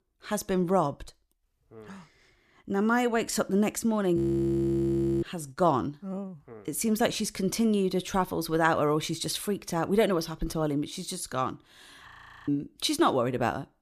has been robbed. Mm. Now, Maya wakes up the next morning has gone. Mm. It seems like she's continued her travels without her or she's just freaked out. We don't know what's happened to Arlene, but she's just gone. Um, she's not worried about her